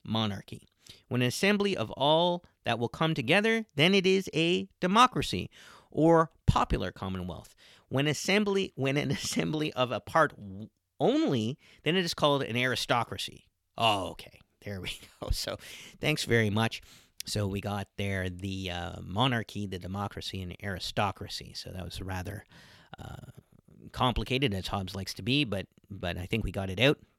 monarchy? When an assembly of all that will come together, then it is a democracy or popular commonwealth. When assembly, when an assembly of a part only, then it is called an aristocracy. Oh, okay, there we go. So, thanks very much. So we got there: the uh, monarchy, the democracy, and the aristocracy. So that was rather uh, complicated, as Hobbes likes to be, but but I think we got it out